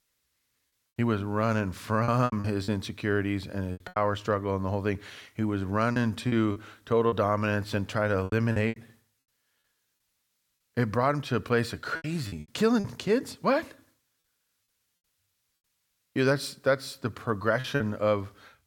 He was running from his insecurities and his power struggle and the whole thing. He was running to total dominance and try to eliminate. It brought him to a place of crazy killing kids. What? You know, that's that's the progression of